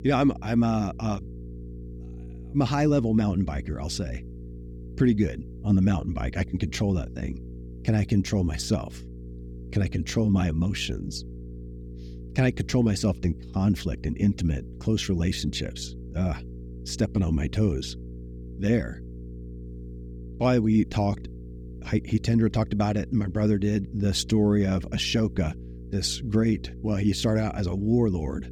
You know, I'm I'm a, a, I'm a high level mountain biker. I'll say, pretty good on the mountain bike. I can control that thing. Can I control myself? Can I control my emotions? Can I control myself in conflict and in intimate, close relationships? uh stepping on my toes. There. Why we talked? He tender talked about it. And my brother did the story of Ashoka, this great. Well, he started out as a warlord